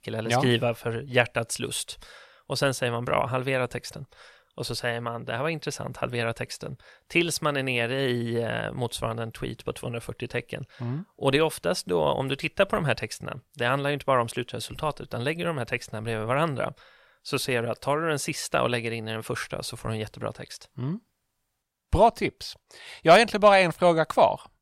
eller ja. skriva för hjärtats lust. Och sen säger man bra, halvera texten. Och så säger man, det här var intressant, halvera texten. Tills man är nere i motsvarande en tweet på 240 tecken. Mm. Och det är oftast då, om du tittar på de här texterna, det handlar ju inte bara om slutresultatet, utan lägger de här texterna bredvid varandra, så ser du att tar du den sista och lägger in i den första så får du en jättebra text. Mm. Bra tips. Jag har egentligen bara en fråga kvar,